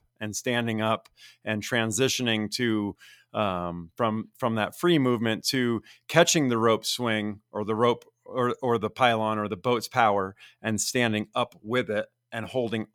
and standing up and transitioning to um, from from that free movement to catching the rope swing or the rope or, or the pylon or the boat's power and standing up with it and holding